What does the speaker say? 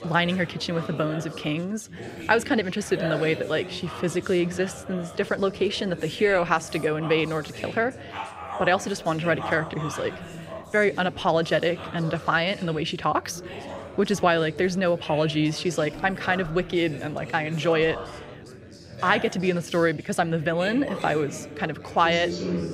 lining her kitchen with the bones of kings i was kind of interested in the way that like she physically exists in this different location that the hero has to go invade in order to kill her but i also just wanted to write a character who's like very unapologetic and defiant in the way she talks which is why like there's no apologies she's like i'm kind of wicked and like i enjoy it i get to be in the story because i'm the villain if i was kind of quiet